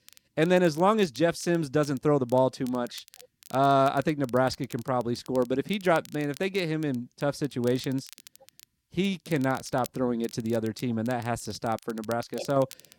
and then as long as jeff sims doesn't throw the ball too much uh, i think nebraska can probably score but if he dropped man if they get him in tough situations he cannot stop throwing it to the other team and that has to stop for nebraska so